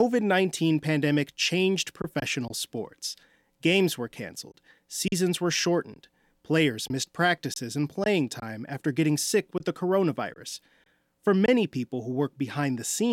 19 pandemic changed professional sports. Games were canceled, seasons were shortened, players missed practices and playing time after getting sick with the coronavirus. For many people who work behind the